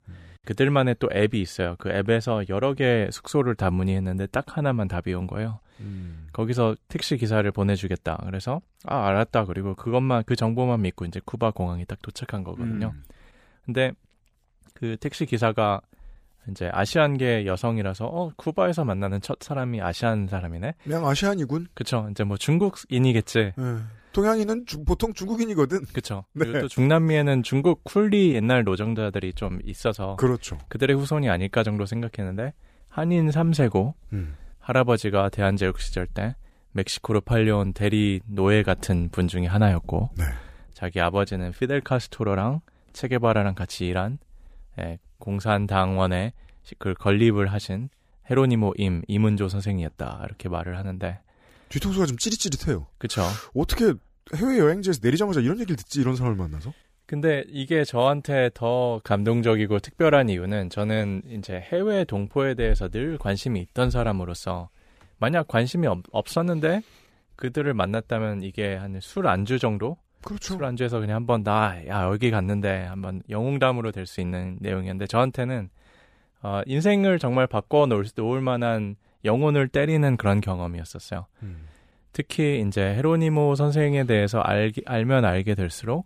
음. 그들만의 또 앱이 있어요. 그 앱에서 여러 개 숙소를 다 문의했는데 딱 하나만 답이 온 거예요. 음. 거기서 택시 기사를 보내주겠다. 그래서 아 알았다. 그리고 그것만 그 정보만 믿고 이제 쿠바 공항에 딱 도착한 거거든요. 음. 근데, 그, 택시 기사가, 이제, 아시안계 여성이라서, 어, 쿠바에서 만나는 첫 사람이 아시안 사람이네? 그냥 아시안이군. 그쵸. 이제 뭐 중국인이겠지. 네. 동양인은 주, 보통 중국인이거든. 그쵸. 렇 네. 중남미에는 중국 쿨리 옛날 노정자들이 좀 있어서. 그렇죠. 그들의 후손이 아닐까 정도 생각했는데, 한인 3세고, 음. 할아버지가 대한제국 시절 때, 멕시코로 팔려온 대리 노예 같은 분 중에 하나였고, 네. 자기 아버지는 피델카스토로랑, 세계화라랑 같이 일한 네, 공산당원에 시클 걸립을 하신 헤로니모 임 이문조 선생이었다 이렇게 말을 하는데 뒤통수가 좀 찌릿찌릿해요. 그렇죠. 어떻게 해외 여행지에서 내리자마자 이런 얘기를 듣지 이런 사람을 만나서? 근데 이게 저한테 더 감동적이고 특별한 이유는 저는 이제 해외 동포에 대해서 늘 관심이 있던 사람으로서 만약 관심이 없, 없었는데 그들을 만났다면 이게 한술 안주 정도 그렇죠. 술 안주에서 그냥 한번 나야 여기 갔는데 한번 영웅담으로 될수 있는 내용이었는데 저한테는 어, 인생을 정말 바꿔놓을 놓을 만한 영혼을 때리는 그런 경험이었었어요. 음. 특히 이제 헤로니모 선생에 대해서 알기, 알면 알게